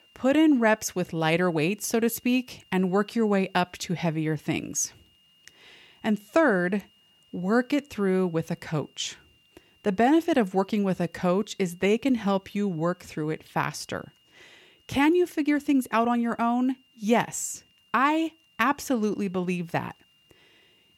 Put in reps with lighter weights, so to speak, and work your way up to heavier things. And third, work it through with a coach. The benefit of working with a coach is they can help you work through it faster. Can you figure things out on your own? Yes, I absolutely believe that.